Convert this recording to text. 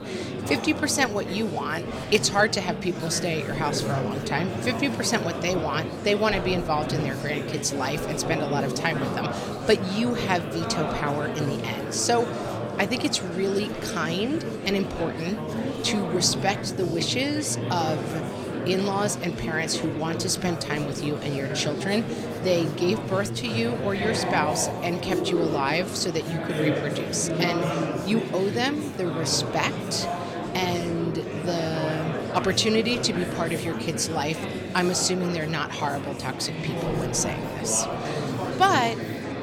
50% what you want. It's hard to have people stay at your house for a long time. 50% what they want. They want to be involved in their grandkids' life and spend a lot of time with them, but you have veto power in the end. So I think it's really kind and important to respect the wishes of in laws and parents who want to spend time with you and your children. They gave birth to you or your spouse and kept you alive so that you could reproduce. And you owe them the respect. And the opportunity to be part of your kid's life. I'm assuming they're not horrible, toxic people when saying this. But.